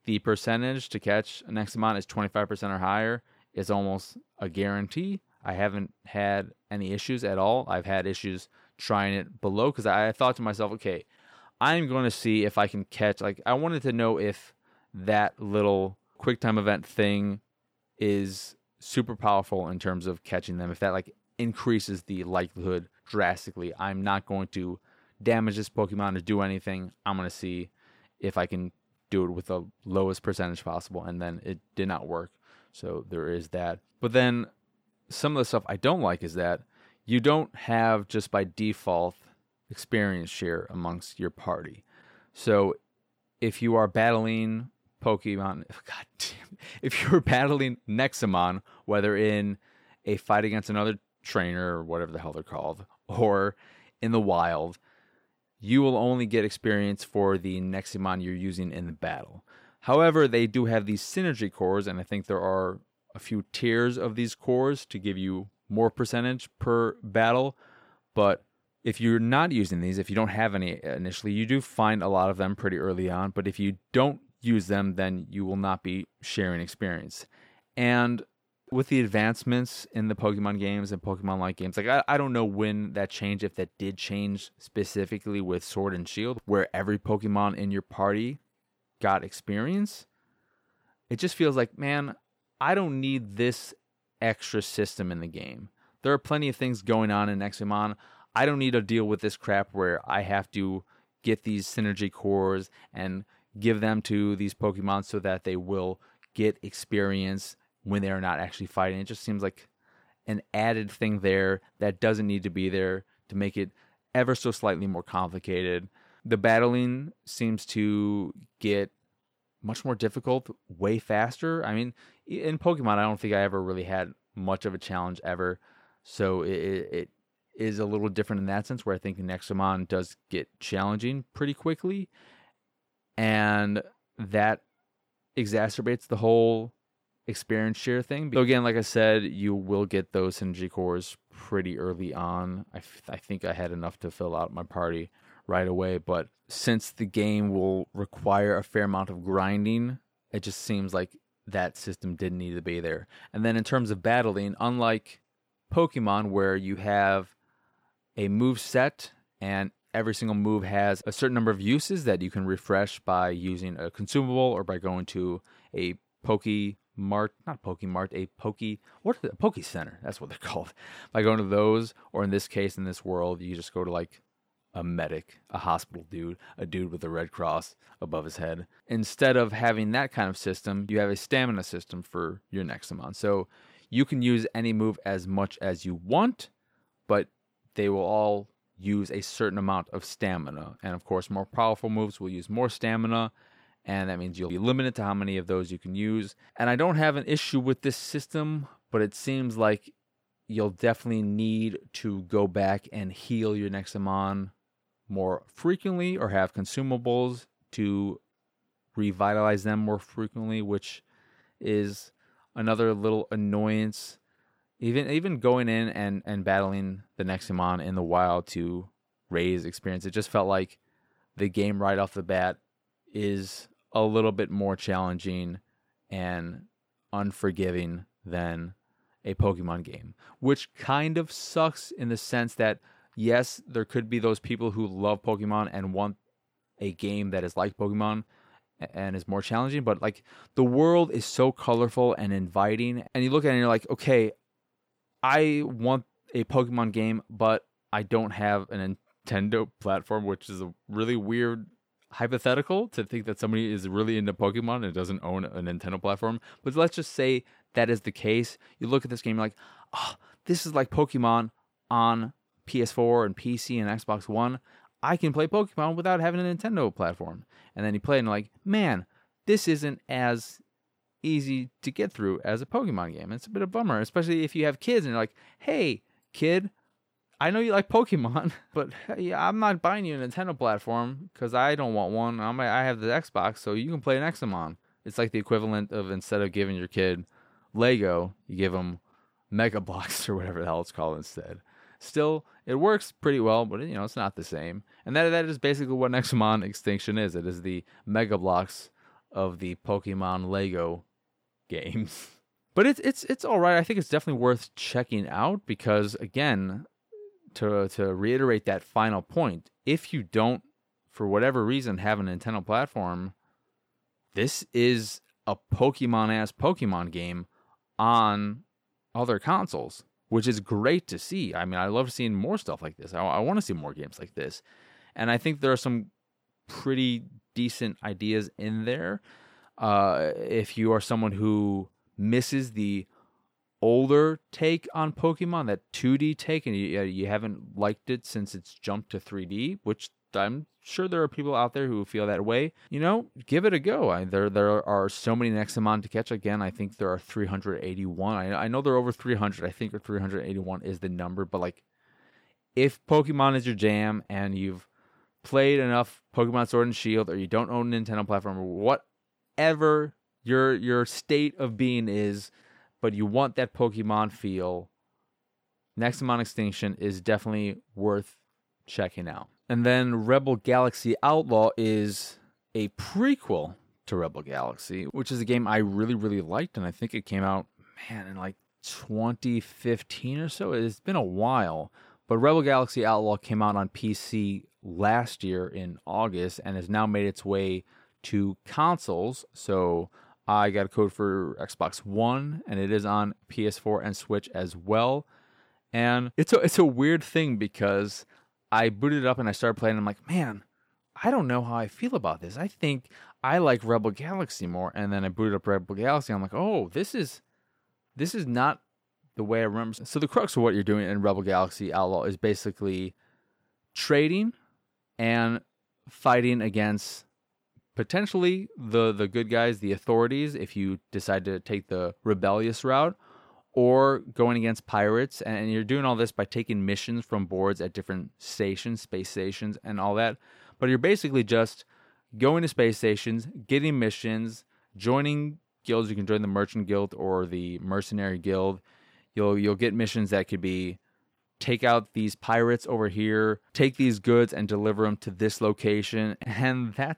the percentage to catch an X amount is 25% or higher is almost a guarantee. I haven't had any issues at all. I've had issues trying it below because I thought to myself, okay, I'm going to see if I can catch. Like I wanted to know if that little Quick Time event thing is super powerful in terms of catching them. If that like increases the likelihood drastically, I'm not going to damage this Pokemon to do anything. I'm going to see if I can do it with the lowest percentage possible and then it did not work so there is that but then some of the stuff i don't like is that you don't have just by default experience share amongst your party so if you are battling pokemon oh God, if you're battling nexomon whether in a fight against another trainer or whatever the hell they're called or in the wild you will only get experience for the Neximon you're using in the battle. However, they do have these synergy cores, and I think there are a few tiers of these cores to give you more percentage per battle. But if you're not using these, if you don't have any initially, you do find a lot of them pretty early on. But if you don't use them, then you will not be sharing experience. And with the advancements in the Pokemon games and Pokemon like games, like I, I don't know when that changed, if that did change specifically with Sword and Shield, where every Pokemon in your party got experience. It just feels like, man, I don't need this extra system in the game. There are plenty of things going on in Eximon. I don't need to deal with this crap where I have to get these synergy cores and give them to these Pokemon so that they will get experience when they're not actually fighting it just seems like an added thing there that doesn't need to be there to make it ever so slightly more complicated the battling seems to get much more difficult way faster i mean in pokemon i don't think i ever really had much of a challenge ever so it, it is a little different in that sense where i think nexomon does get challenging pretty quickly and that exacerbates the whole experience share thing. So again, like I said, you will get those synergy cores pretty early on. I, f- I think I had enough to fill out my party right away, but since the game will require a fair amount of grinding, it just seems like that system didn't need to be there. And then in terms of battling, unlike Pokemon, where you have a move set and every single move has a certain number of uses that you can refresh by using a consumable or by going to a Pokey mart not pokemart a whats what a pokey center that's what they're called by going to those or in this case in this world you just go to like a medic a hospital dude a dude with a red cross above his head instead of having that kind of system you have a stamina system for your next amount so you can use any move as much as you want but they will all use a certain amount of stamina and of course more powerful moves will use more stamina and that means you'll be limited to how many of those you can use. And I don't have an issue with this system, but it seems like you'll definitely need to go back and heal your Nexamon more frequently or have consumables to revitalize them more frequently, which is another little annoyance. Even even going in and, and battling the Nexamon in the wild to raise experience, it just felt like the game right off the bat is a little bit more challenging and unforgiving than a pokemon game which kind of sucks in the sense that yes there could be those people who love pokemon and want a game that is like pokemon and is more challenging but like the world is so colorful and inviting and you look at it and you're like okay i want a pokemon game but i don't have a nintendo platform which is a really weird Hypothetical to think that somebody is really into Pokemon and doesn't own a Nintendo platform. But let's just say that is the case. You look at this game, and you're like, oh, this is like Pokemon on PS4 and PC and Xbox One. I can play Pokemon without having a Nintendo platform. And then you play, and you're like, Man, this isn't as easy to get through as a Pokemon game. It's a bit of a bummer, especially if you have kids and you're like, hey, kid, I know you like Pokemon, but yeah, I'm not buying you a Nintendo platform because I don't want one. i I have the Xbox, so you can play an Xmon. It's like the equivalent of instead of giving your kid Lego, you give them Mega Blocks or whatever the hell it's called instead. Still, it works pretty well, but you know it's not the same. And that, that is basically what Xmon Extinction is. It is the Mega Blocks of the Pokemon Lego games, but it's it's it's all right. I think it's definitely worth checking out because again. To, to reiterate that final point, if you don't, for whatever reason, have an Nintendo platform, this is a Pokemon ass Pokemon game on other consoles, which is great to see. I mean, I love seeing more stuff like this. I, I want to see more games like this. And I think there are some pretty decent ideas in there. Uh, if you are someone who misses the Older take on Pokemon, that 2D take, and you, you haven't liked it since it's jumped to 3D, which I'm sure there are people out there who feel that way. You know, give it a go. I, there there are so many Nexamon to catch. Again, I think there are 381. I, I know there are over 300. I think or 381 is the number, but like if Pokemon is your jam and you've played enough Pokemon Sword and Shield or you don't own Nintendo platform or whatever your, your state of being is. But you want that Pokemon feel, Nexamon Extinction is definitely worth checking out. And then Rebel Galaxy Outlaw is a prequel to Rebel Galaxy, which is a game I really, really liked. And I think it came out, man, in like 2015 or so. It's been a while. But Rebel Galaxy Outlaw came out on PC last year in August and has now made its way to consoles. So. I got a code for Xbox One and it is on PS4 and Switch as well. And it's a it's a weird thing because I booted it up and I started playing. And I'm like, man, I don't know how I feel about this. I think I like Rebel Galaxy more. And then I booted up Rebel Galaxy. And I'm like, oh, this is this is not the way I remember. So the crux of what you're doing in Rebel Galaxy outlaw is basically trading and fighting against potentially the the good guys the authorities if you decide to take the rebellious route or going against pirates and you're doing all this by taking missions from boards at different stations space stations and all that but you're basically just going to space stations getting missions joining guilds you can join the merchant guild or the mercenary guild you'll you'll get missions that could be Take out these pirates over here. Take these goods and deliver them to this location, and